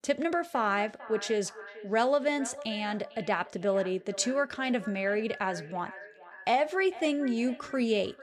tip number five, which is relevance and adaptability. The two are kind of married as one. Everything you create